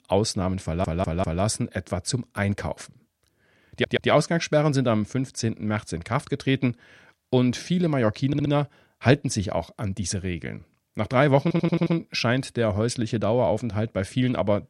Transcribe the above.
Ausnahmen verlassen, etwa zum Einkaufen. Die Ausgangssperren sind am 15. März in Kraft getreten, und viele Mallorquiner halten sich auch an diese Regeln. Nach drei Wochen scheint der häusliche Daueraufenthalt bei vielen aber